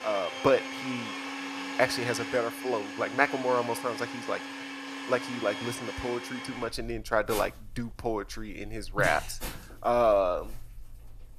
Uh, but he actually has a better flow. Like Macklemore almost sounds like he's like like he like listened to poetry too much and then tried to like do poetry in his raps. um